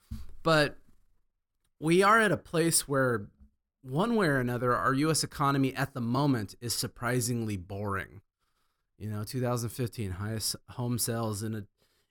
but we are at a place where, one way or another, our U.S. economy at the moment is surprisingly boring. You know, two thousand and fifteen highest home sales in a